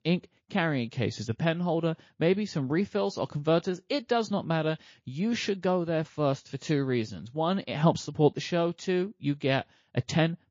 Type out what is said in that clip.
ink carrying cases a pen holder maybe some refills or converters it does not matter you should go there first for two reasons one it helps support the show two you get a 10%